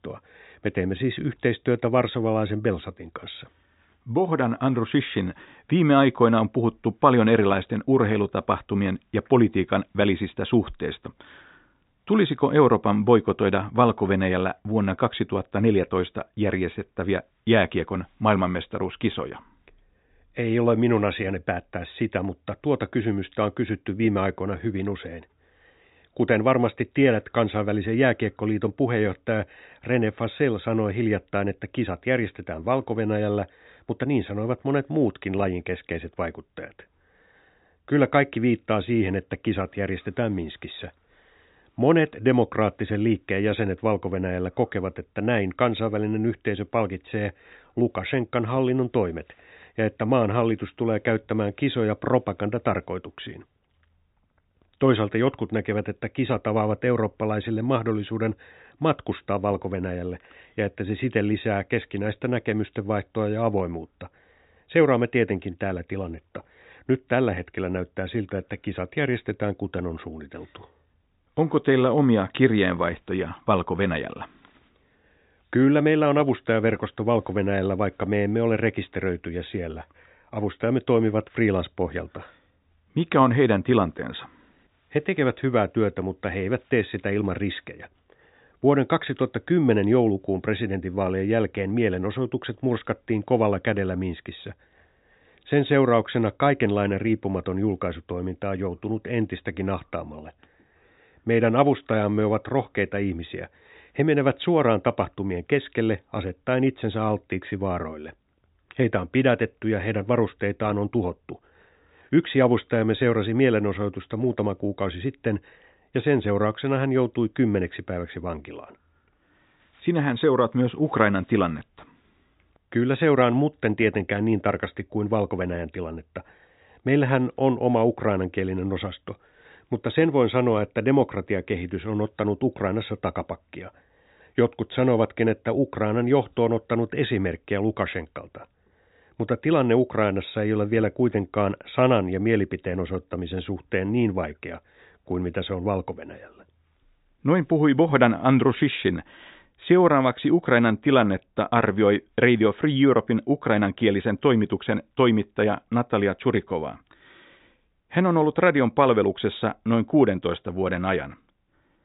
Me teemme siis yhteistyötä varsovalaisen Belsatin kanssa. Bohdan Andrusishin viime aikoina on puhuttu paljon erilaisten urheilutapahtumien ja politiikan välisistä suhteista. Tulisiko Euroopan boikotoida valko vuonna 2014 järjestettäviä jääkiekon maailmanmestaruuskisoja? Ei ole minun asiani päättää sitä, mutta tuota kysymystä on kysytty viime aikoina hyvin usein. Kuten varmasti tiedät, kansainvälisen jääkiekkoliiton puheenjohtaja René Fassel sanoi hiljattain, että kisat järjestetään valko mutta niin sanoivat monet muutkin lajin keskeiset vaikuttajat. Kyllä kaikki viittaa siihen, että kisat järjestetään Minskissä. Monet demokraattisen liikkeen jäsenet valko kokevat, että näin kansainvälinen yhteisö palkitsee Lukashenkan hallinnon toimet ja että maan hallitus tulee käyttämään kisoja propagandatarkoituksiin. Toisaalta jotkut näkevät, että kisat avaavat eurooppalaisille mahdollisuuden matkustaa valko ja että se siten lisää keskinäistä näkemysten vaihtoa ja avoimuutta. Seuraamme tietenkin täällä tilannetta. Nyt tällä hetkellä näyttää siltä, että kisat järjestetään kuten on suunniteltu. Onko teillä omia kirjeenvaihtoja Valko-Venäjällä? Kyllä meillä on avustajaverkosto Valko-Venäjällä, vaikka me emme ole rekisteröityjä siellä. Avustajamme toimivat freelance-pohjalta. Mikä on heidän tilanteensa? He tekevät hyvää työtä, mutta he eivät tee sitä ilman riskejä. Vuoden 2010 joulukuun presidentinvaalien jälkeen mielenosoitukset murskattiin kovalla kädellä Minskissä. Sen seurauksena kaikenlainen riippumaton julkaisutoiminta on joutunut entistäkin ahtaamalle. Meidän avustajamme ovat rohkeita ihmisiä. He menevät suoraan tapahtumien keskelle, asettaen itsensä alttiiksi vaaroille. Heitä on pidätetty ja heidän varusteitaan on tuhottu. Yksi avustajamme seurasi mielenosoitusta muutama kuukausi sitten, ja sen seurauksena hän joutui kymmeneksi päiväksi vankilaan. Sinähän seuraat myös Ukrainan tilannetta. Kyllä seuraan, mutta tietenkään niin tarkasti kuin valko tilannetta. Meillähän on oma ukrainankielinen osasto – mutta sen voin sanoa, että demokratiakehitys on ottanut Ukrainassa takapakkia. Jotkut sanovatkin, että Ukrainan johto on ottanut esimerkkiä Lukashenkalta. Mutta tilanne Ukrainassa ei ole vielä kuitenkaan sanan ja mielipiteen osoittamisen suhteen niin vaikea kuin mitä se on Valko-Venäjällä. Noin puhui Bohdan Andrushishin. Seuraavaksi Ukrainan tilannetta arvioi Radio Free Europein ukrainankielisen toimituksen toimittaja Natalia Churikova. Hän on ollut radion palveluksessa noin 16 vuoden ajan.